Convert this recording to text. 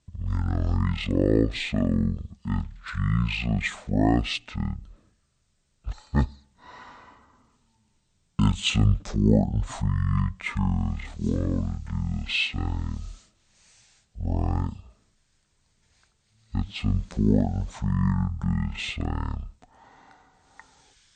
you know He's also if Jesus rested. it's important for you too as well to do the same, right? It's important for you to do the same.